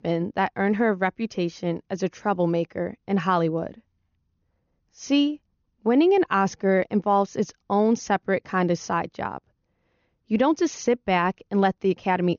that earned her a reputation as a troublemaker in hollywood see winning an oscar involves its own separate kind of side job you don't just sit back and let the academy